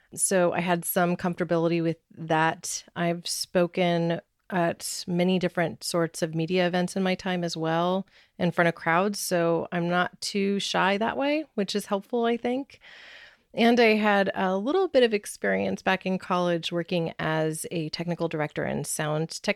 So I had some comfortability with that. I've spoken. At many different sorts of media events in my time as well in front of crowds. So I'm not too shy that way, which is helpful, I think. And I had a little bit of experience back in college working as a technical director and sound